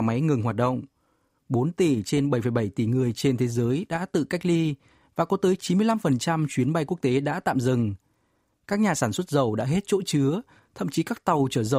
máy ngừng hoạt động. 4 tỷ trên 7,7 tỷ người trên thế giới đã tự cách ly và có tới 95% chuyến bay quốc tế đã tạm dừng các nhà sản xuất dầu đã hết chỗ chứa, thậm chí các tàu chở